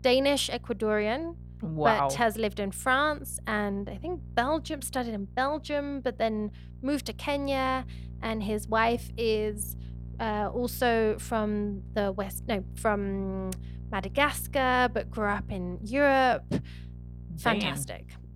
Danish Ecuadorian. Wow. But has lived in France and I think Belgium. Studied in Belgium, but then moved to Kenya. And his wife is uh, also from the West, no, from Madagascar, but grew up in Europe. Damn. Fantastic.